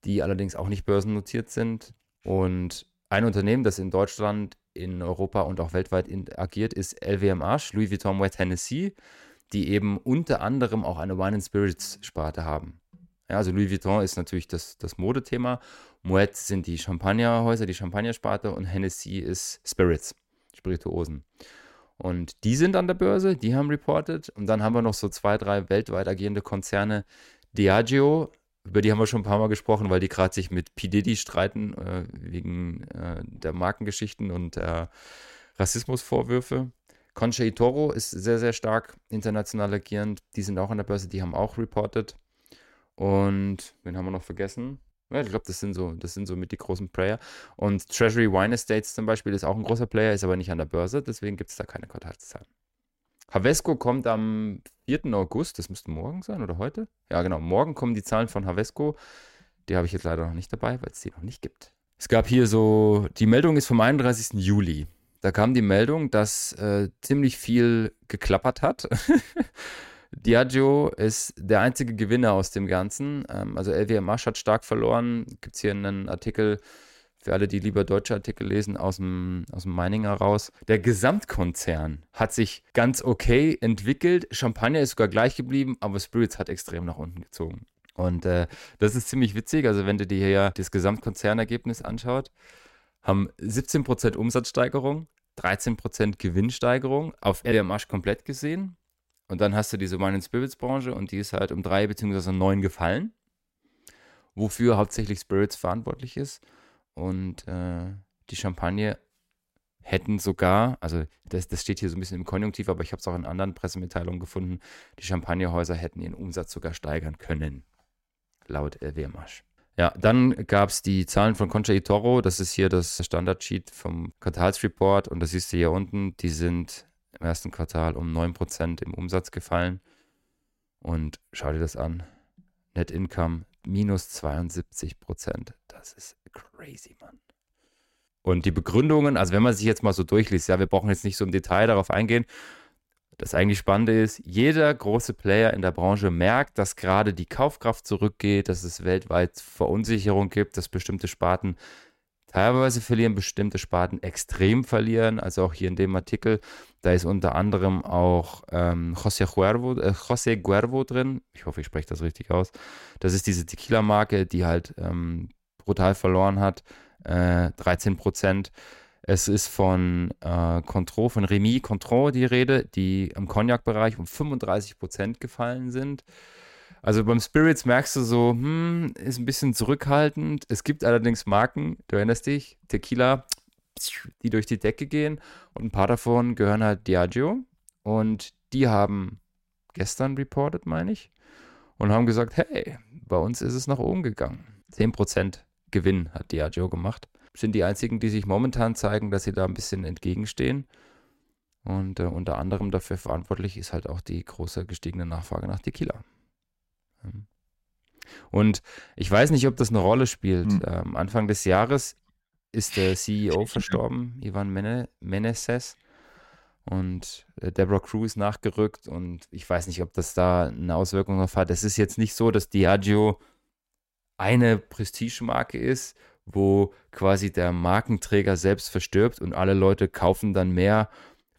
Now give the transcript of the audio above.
die allerdings auch nicht börsennotiert sind. Und ein Unternehmen, das in Deutschland in Europa und auch weltweit in, agiert ist LVMH Louis Vuitton, Moët Hennessy, die eben unter anderem auch eine Wine and Spirits Sparte haben. Ja, also Louis Vuitton ist natürlich das, das Modethema, Moët sind die Champagnerhäuser, die Champagnersparte und Hennessy ist Spirits, Spirituosen. Und die sind an der Börse, die haben reported. Und dann haben wir noch so zwei, drei weltweit agierende Konzerne, Diageo. Über die haben wir schon ein paar Mal gesprochen, weil die gerade sich mit P. Diddy streiten, äh, wegen äh, der Markengeschichten und äh, Rassismusvorwürfe. Conche Toro ist sehr, sehr stark international agierend. Die sind auch an der Börse, die haben auch reported. Und wen haben wir noch vergessen? Ja, ich glaube, das, so, das sind so mit die großen Player. Und Treasury Wine Estates zum Beispiel ist auch ein großer Player, ist aber nicht an der Börse, deswegen gibt es da keine Quartalszahlen. Havesco kommt am 4. August, das müsste morgen sein oder heute? Ja, genau, morgen kommen die Zahlen von Havesco. Die habe ich jetzt leider noch nicht dabei, weil es die noch nicht gibt. Es gab hier so, die Meldung ist vom 31. Juli. Da kam die Meldung, dass äh, ziemlich viel geklappert hat. Diageo ist der einzige Gewinner aus dem Ganzen. Ähm, also, LWM Marsch hat stark verloren. Gibt es hier einen Artikel? Für alle, die lieber deutsche Artikel lesen aus dem, aus dem Mining heraus. Der Gesamtkonzern hat sich ganz okay entwickelt. Champagner ist sogar gleich geblieben, aber Spirits hat extrem nach unten gezogen. Und äh, das ist ziemlich witzig. Also wenn du dir hier ja das Gesamtkonzernergebnis anschaut, haben 17% Umsatzsteigerung, 13% Gewinnsteigerung auf der ja. komplett gesehen. Und dann hast du diese Mining-Spirits-Branche und, und die ist halt um 3 bzw. um neun gefallen, wofür hauptsächlich Spirits verantwortlich ist. Und äh, die Champagner hätten sogar, also das, das steht hier so ein bisschen im Konjunktiv, aber ich habe es auch in anderen Pressemitteilungen gefunden, die Champagnerhäuser hätten ihren Umsatz sogar steigern können, laut Wehrmarsch. Ja, dann gab es die Zahlen von Concha Toro. Das ist hier das Standardsheet vom Quartalsreport. Und das siehst du hier unten, die sind im ersten Quartal um 9% im Umsatz gefallen. Und schau dir das an, Net Income minus 72%. Das ist crazy, Mann. Und die Begründungen, also wenn man sich jetzt mal so durchliest, ja, wir brauchen jetzt nicht so im Detail darauf eingehen. Das eigentlich Spannende ist, jeder große Player in der Branche merkt, dass gerade die Kaufkraft zurückgeht, dass es weltweit Verunsicherung gibt, dass bestimmte Sparten teilweise verlieren, bestimmte Sparten extrem verlieren. Also auch hier in dem Artikel. Da ist unter anderem auch ähm, José, Guervo, äh, José Guervo drin. Ich hoffe, ich spreche das richtig aus. Das ist diese Tequila-Marke, die halt. Ähm, Brutal verloren hat. Äh, 13 Prozent. Es ist von äh, Control, von Remy Control die Rede, die im Cognac-Bereich um 35 Prozent gefallen sind. Also beim Spirits merkst du so, hm, ist ein bisschen zurückhaltend. Es gibt allerdings Marken, du erinnerst dich, Tequila, die durch die Decke gehen und ein paar davon gehören halt Diageo. Und die haben gestern reported, meine ich, und haben gesagt: Hey, bei uns ist es nach oben gegangen. 10 Prozent. Gewinn hat Diageo gemacht. Sind die einzigen, die sich momentan zeigen, dass sie da ein bisschen entgegenstehen. Und äh, unter anderem dafür verantwortlich ist halt auch die große gestiegene Nachfrage nach Tequila. Und ich weiß nicht, ob das eine Rolle spielt. Hm. Ähm, Anfang des Jahres ist der CEO verstorben, Ivan Men- Meneses. Und Deborah Crew ist nachgerückt. Und ich weiß nicht, ob das da eine Auswirkung noch hat. Es ist jetzt nicht so, dass Diageo. Eine Prestigemarke ist, wo quasi der Markenträger selbst verstirbt und alle Leute kaufen dann mehr